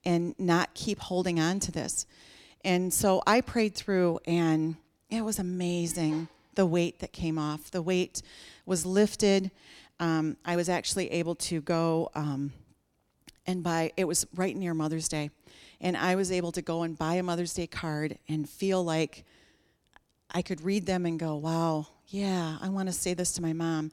and not keep holding on to this and so i prayed through and it was amazing the weight that came off the weight was lifted um, i was actually able to go um, and buy it was right near mother's day and i was able to go and buy a mother's day card and feel like I could read them and go, "Wow, yeah, I want to say this to my mom."